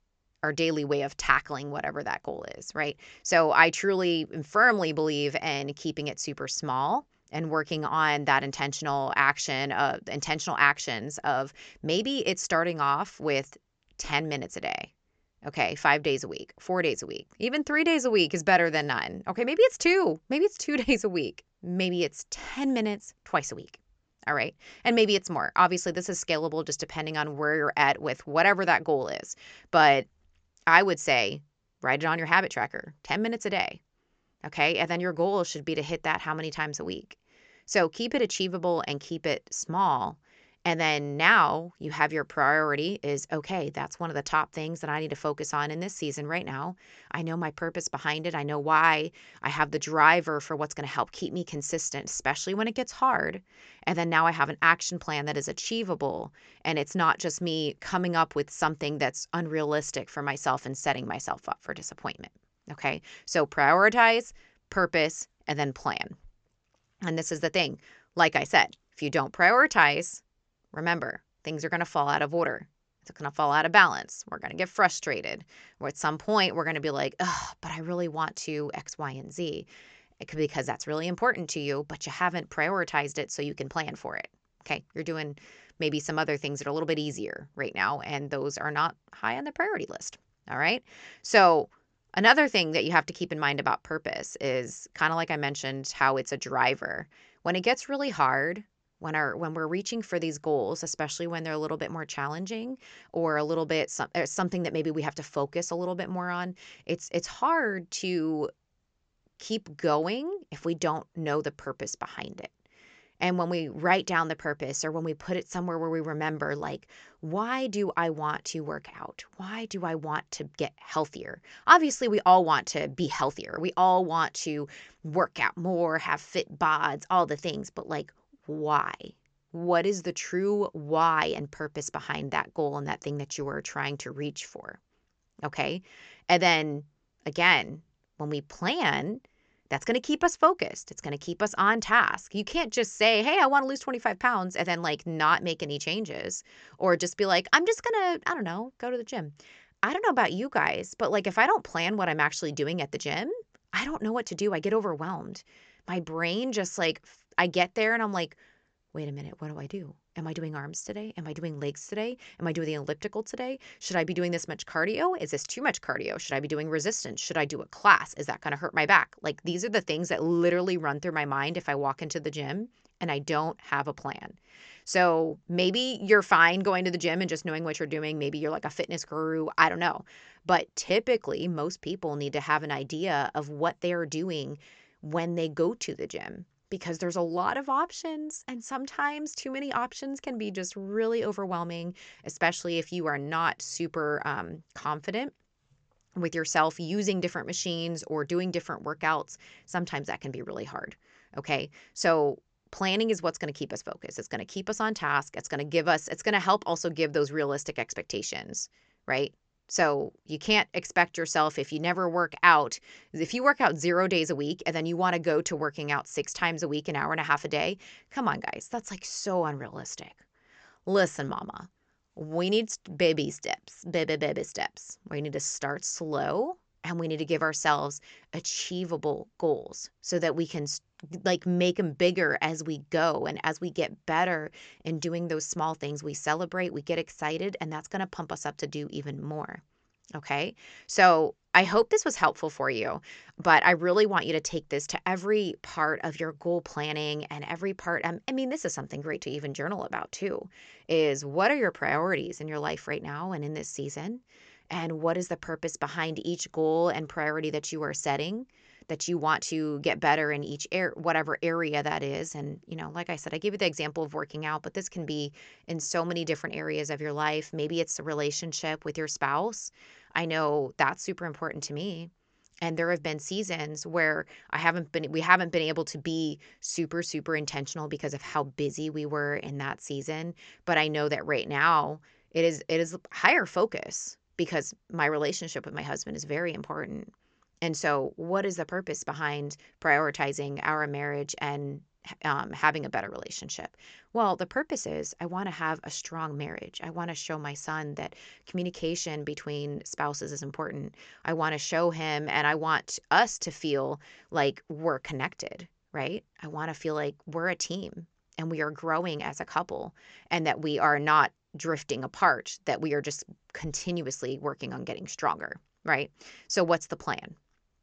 our daily way of tackling whatever that goal is right so i truly and firmly believe in keeping it super small and working on that intentional action of intentional actions of maybe it's starting off with 10 minutes a day, okay? Five days a week, four days a week, even three days a week is better than none. Okay, maybe it's two, maybe it's two days a week, maybe it's 10 minutes twice a week, all right? And maybe it's more. Obviously, this is scalable just depending on where you're at with whatever that goal is. But I would say write it on your habit tracker 10 minutes a day, okay? And then your goal should be to hit that how many times a week? So, keep it achievable and keep it small. And then now you have your priority is okay, that's one of the top things that I need to focus on in this season right now. I know my purpose behind it. I know why. I have the driver for what's going to help keep me consistent, especially when it gets hard. And then now I have an action plan that is achievable. And it's not just me coming up with something that's unrealistic for myself and setting myself up for disappointment. Okay. So, prioritize, purpose, and then plan. And this is the thing. Like I said, if you don't prioritize, remember things are gonna fall out of order. It's gonna fall out of balance. We're gonna get frustrated. Or at some point we're gonna be like, oh, but I really want to X, Y, and Z. Be Cause that's really important to you, but you haven't prioritized it so you can plan for it. Okay. You're doing maybe some other things that are a little bit easier right now, and those are not high on the priority list. All right. So Another thing that you have to keep in mind about purpose is kind of like I mentioned how it's a driver. When it gets really hard, when our when we're reaching for these goals, especially when they're a little bit more challenging or a little bit something that maybe we have to focus a little bit more on, it's it's hard to keep going if we don't know the purpose behind it. And when we write down the purpose or when we put it somewhere where we remember, like, why do I want to work out? Why do I want to get healthier? Obviously, we all want to be healthier. We all want to work out more, have fit bods, all the things. But, like, why? What is the true why and purpose behind that goal and that thing that you are trying to reach for? Okay. And then again, when we plan, that's going to keep us focused. It's going to keep us on task. You can't just say, "Hey, I want to lose 25 pounds" and then like not make any changes or just be like, "I'm just going to, I don't know, go to the gym." I don't know about you guys, but like if I don't plan what I'm actually doing at the gym, I don't know what to do. I get overwhelmed. My brain just like I get there and I'm like, "Wait a minute, what do I do?" Am I doing arms today? Am I doing legs today? Am I doing the elliptical today? Should I be doing this much cardio? Is this too much cardio? Should I be doing resistance? Should I do a class? Is that going to hurt my back? Like these are the things that literally run through my mind if I walk into the gym and I don't have a plan. So maybe you're fine going to the gym and just knowing what you're doing. Maybe you're like a fitness guru. I don't know. But typically, most people need to have an idea of what they're doing when they go to the gym. Because there's a lot of options, and sometimes too many options can be just really overwhelming, especially if you are not super um, confident with yourself using different machines or doing different workouts. Sometimes that can be really hard. Okay. So, planning is what's gonna keep us focused, it's gonna keep us on task, it's gonna give us, it's gonna help also give those realistic expectations, right? So, you can't expect yourself if you never work out, if you work out zero days a week and then you want to go to working out six times a week, an hour and a half a day. Come on, guys. That's like so unrealistic. Listen, mama, we need baby steps, baby, baby steps. We need to start slow and we need to give ourselves achievable goals so that we can like make them bigger as we go and as we get better in doing those small things we celebrate we get excited and that's going to pump us up to do even more okay so i hope this was helpful for you but i really want you to take this to every part of your goal planning and every part i mean this is something great to even journal about too is what are your priorities in your life right now and in this season and what is the purpose behind each goal and priority that you are setting? That you want to get better in each er- whatever area that is. And you know, like I said, I gave you the example of working out, but this can be in so many different areas of your life. Maybe it's a relationship with your spouse. I know that's super important to me. And there have been seasons where I haven't been, we haven't been able to be super, super intentional because of how busy we were in that season. But I know that right now it is, it is higher focus. Because my relationship with my husband is very important. And so, what is the purpose behind prioritizing our marriage and um, having a better relationship? Well, the purpose is I want to have a strong marriage. I want to show my son that communication between spouses is important. I want to show him and I want us to feel like we're connected, right? I want to feel like we're a team and we are growing as a couple and that we are not. Drifting apart, that we are just continuously working on getting stronger, right? So, what's the plan?